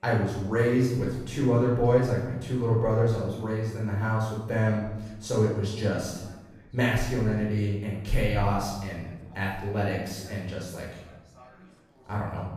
i was raised with two other boys like my two little brothers i was raised in the house with them so it was just masculinity and chaos and athletics and just like I don't know